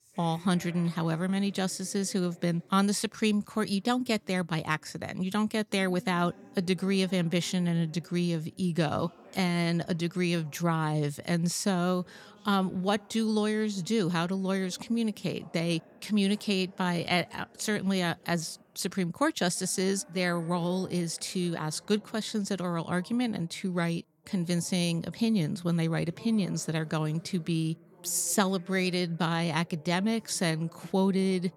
all hundred and however many justices who have been on the Supreme Court. You don't get there by accident. You don't get there without a degree of ambition and a degree of ego. And a degree of drive. And so, um, what do lawyers do? How do lawyers communicate? They communicate by uh, certainly, uh, as Supreme Court justices, their role is to ask good questions at oral argument and to write convincing opinions. When they write opinions that are going to be celebrated by academics and quoted,